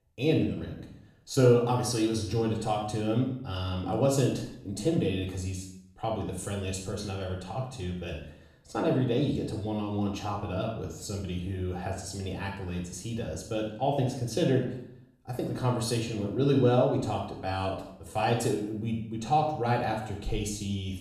and in the ring. So, obviously, it was a joy to talk to him. Um, I wasn't intimidated because he's probably the friendliest person I've ever talked to, but it's not every day you get to one on one chop it up with somebody who has as many accolades as he does. But all things considered, I think the conversation went really well. We talked about the fights. It, we, we talked right after KC